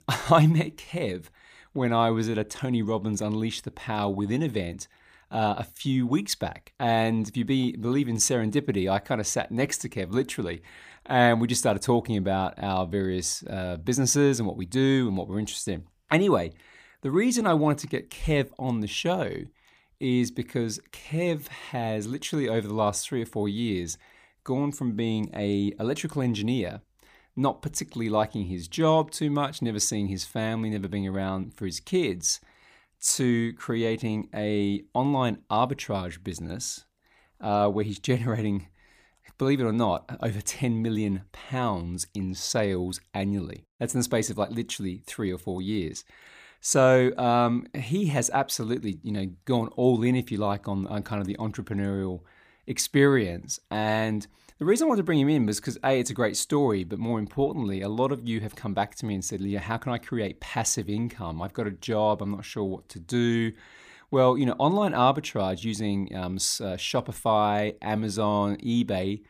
I met Kev when i was at a tony robbins unleash the power within event uh, a few weeks back and if you be, believe in serendipity i kind of sat next to kev literally and we just started talking about our various uh, businesses and what we do and what we're interested in anyway the reason i wanted to get kev on the show is because kev has literally over the last three or four years gone from being a electrical engineer not particularly liking his job too much never seeing his family never being around for his kids to creating a online arbitrage business uh, where he's generating believe it or not over 10 million pounds in sales annually that's in the space of like literally three or four years so um, he has absolutely you know gone all in if you like on, on kind of the entrepreneurial experience and the reason i wanted to bring him in was because a it's a great story but more importantly a lot of you have come back to me and said leah how can i create passive income i've got a job i'm not sure what to do well you know online arbitrage using um uh, shopify amazon ebay